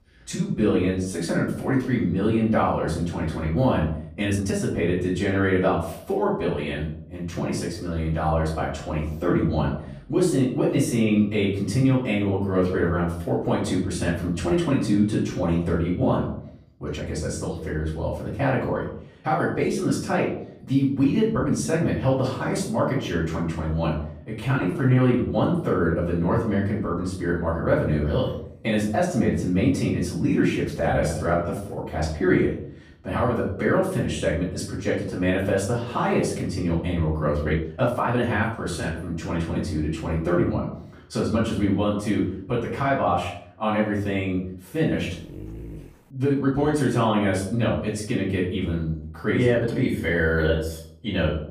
in 2021 and is anticipated to generate about $4,000,000,000. And $26 million by 2031, witnessing a continual annual growth rate of around 4.2% from 2022 to 2031, which I guess that still fares well for the category. However, based on this type, the weeded bourbon segment held the highest market share in 2021, accounting for nearly one third of the North American bourbon spirit market revenue. Really? And is estimated to maintain its leadership status throughout the forecast period. But, however, the barrel finish segment is projected to manifest the highest continual annual growth rate of five and a half percent from 2022 to 2031. So, as much as we want to put the kibosh on everything finished, the reports are telling us no, it's going to get even crazier. Yeah, but to be fair, that's you know,